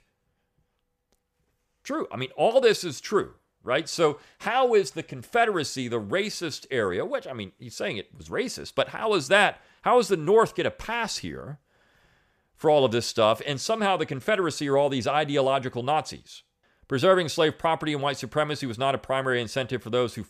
True. I mean, all this is true. Right? So, how is the Confederacy, the racist area, which I mean, he's saying it was racist, but how is that, how is the North get a pass here for all of this stuff? And somehow, the Confederacy are all these ideological Nazis. Preserving slave property and white supremacy was not a primary incentive for those who